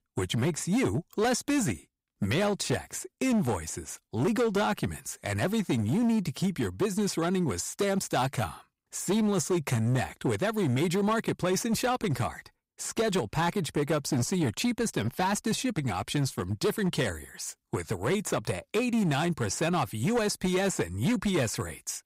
which makes you less busy. Mail checks, invoices, legal documents, and everything you need to keep your business running with Stamps.com seamlessly connect with every major marketplace and shopping cart. Schedule package pickups and see your cheapest and fastest shipping options from different carriers. With rates up to 89% off USPS and UPS rates.